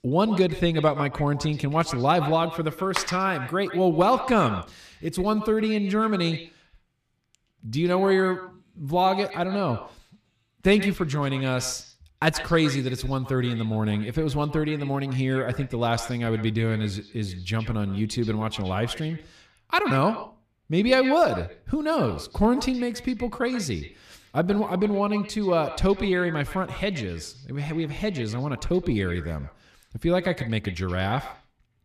one good thing about my quarantine, can watch the live vlog for the first time. Great, well welcome. It's 1.30 in Germany. Do you know where you're vlogging? I don't know thank you for joining us that's crazy that it's 1.30 in the morning if it was 1.30 in the morning here i think the last thing i would be doing is, is jumping on youtube and watching a live stream i don't know maybe i would who knows quarantine makes people crazy i've been I've been wanting to uh, topiary my front hedges we have hedges i want to topiary them i feel like i could make a giraffe